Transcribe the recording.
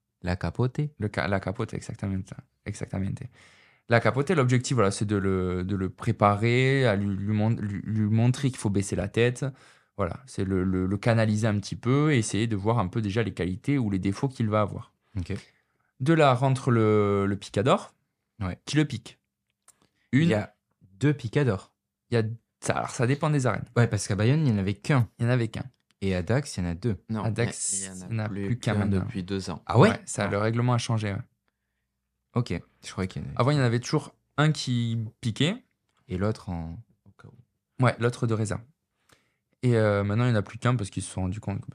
La capotée. Le ca, la capote exactement, exactement. La capotée, l'objectif, voilà c'est de le, de le préparer, à lui, lui, lui, lui montrer qu'il faut baisser la tête. Voilà, C'est le, le, le canaliser un petit peu et essayer de voir un peu déjà les qualités ou les défauts qu'il va avoir. Okay. De là rentre le, le picador ouais. qui le pique. Une, il y a deux picadores. Il y a ça, alors ça dépend des arènes ouais parce qu'à Bayonne il n'y en avait qu'un il y en avait qu'un et à Dax il y en a deux non, à Dax, il n'y en a, en a n'a plus, plus qu'un depuis deux. depuis deux ans ah ouais, ouais ça ah. le règlement a changé ouais. ok je croyais qu'il y en avait avant il y en avait toujours un qui piquait et l'autre en Au cas où... ouais l'autre de Reza et euh, maintenant il n'y en a plus qu'un parce qu'ils se sont rendu compte que